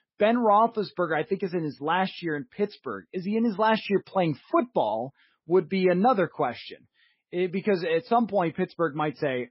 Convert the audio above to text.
Ben Roethlisberger, I think, is in his last year in Pittsburgh. Is he in his last year playing football would be another question. It, because at some point Pittsburgh might say,